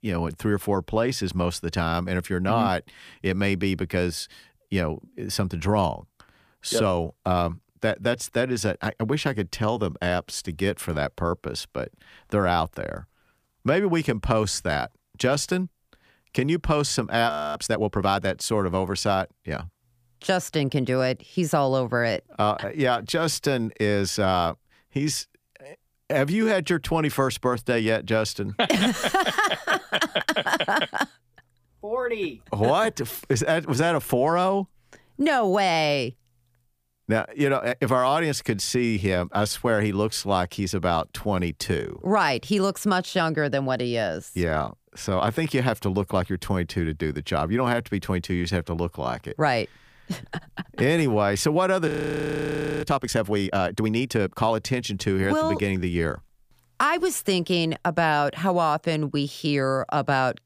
you know, in three or four places most of the time and if you're not, mm-hmm. it may be because, you know, something's wrong. Yep. So um, that that's that is a I wish I could tell them apps to get for that purpose, but they're out there. Maybe we can post that. Justin, can you post some apps that will provide that sort of oversight? Yeah. Justin can do it. He's all over it. Uh, yeah, Justin is uh, he's have you had your 21st birthday yet, Justin? 40. What? Is that, was that a 4 No way. Now, you know, if our audience could see him, I swear he looks like he's about 22. Right. He looks much younger than what he is. Yeah. So I think you have to look like you're 22 to do the job. You don't have to be 22, you just have to look like it. Right. anyway so what other topics have we uh, do we need to call attention to here well, at the beginning of the year i was thinking about how often we hear about